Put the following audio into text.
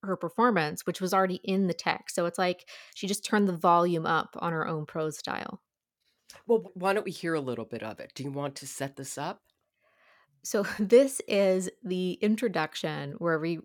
Her performance, which was already in the text. So it's like she just turned the volume up on her own prose style. Well, why don't we hear a little bit of it? Do you want to set this up? So this is the introduction where we